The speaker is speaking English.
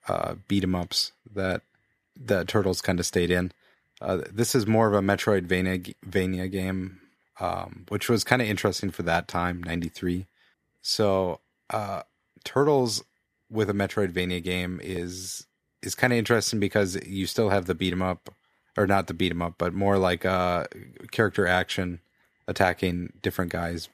uh, beat em ups that the Turtles kind of stayed in. Uh, this is more of a Metroidvania game, um, which was kind of interesting for that time, 93. So, uh, Turtles with a Metroidvania game is, is kind of interesting because you still have the beat em up, or not the beat em up, but more like a uh, character action attacking different guys,